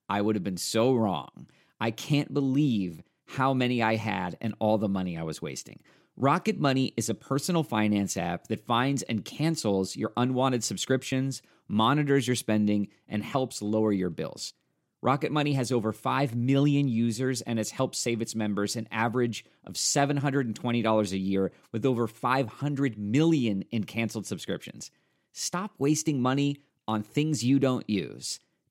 I would have been so wrong. I can't believe how many I had and all the money I was wasting. Rocket Money is a personal finance app that finds and cancels your unwanted subscriptions, monitors your spending, and helps lower your bills. Rocket Money has over five million users and has helped save its members an average of seven hundred and twenty dollars a year, with over five hundred million in canceled subscriptions. Stop wasting money on things you don't use.